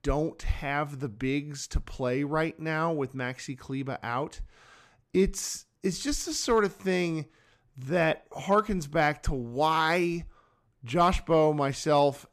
don't have the bigs to play right now with Maxi Kleba out. It's it's just the sort of thing that harkens back to why Josh Bow, myself,